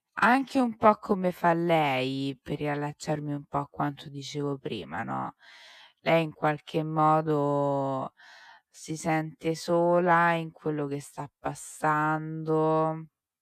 anche un po' come fa lei per riallacciarmi un po' a quanto dicevo prima. no? Lei in qualche modo si sente sola in quello che sta passando,